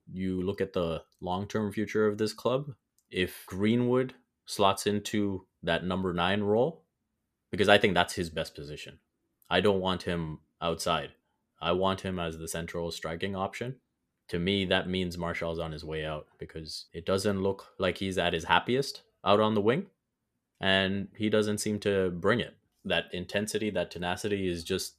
you look at the long term future of this club, if Greenwood slots into that number nine role, because I think that's his best position, I don't want him outside. I want him as the central striking option. To me, that means Marshall's on his way out because it doesn't look like he's at his happiest out on the wing, and he doesn't seem to bring it. That intensity, that tenacity is just